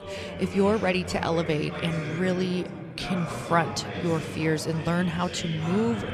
If you're ready to elevate and really Confront your fears and learn how to move